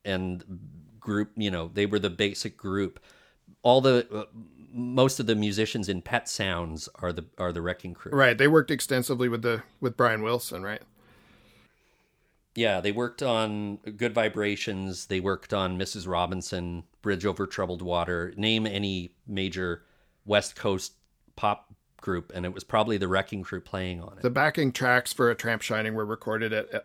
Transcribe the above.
and group. You know, they were the basic group. All the uh, most of the musicians in Pet Sounds are the are the Wrecking Crew. Right, they worked extensively with the with Brian Wilson, right? Yeah, they worked on Good Vibrations. They worked on Mrs. Robinson, Bridge Over Troubled Water. Name any major West Coast pop group, and it was probably the Wrecking Crew playing on it. The backing tracks for A Tramp Shining were recorded at